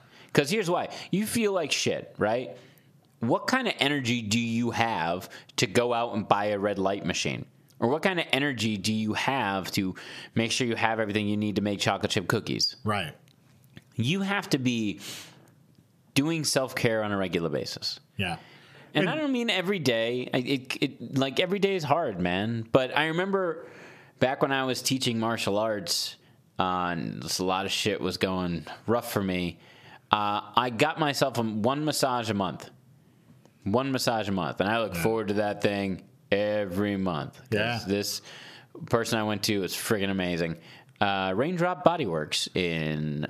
Because here's why you feel like shit, right? What kind of energy do you have to go out and buy a red light machine? Or what kind of energy do you have to make sure you have everything you need to make chocolate chip cookies? Right. You have to be doing self care on a regular basis. Yeah and i don't mean every day it, it, it, like every day is hard man but i remember back when i was teaching martial arts uh, and a lot of shit was going rough for me uh, i got myself a, one massage a month one massage a month and i look forward to that thing every month yeah. this person i went to was freaking amazing uh, raindrop body works in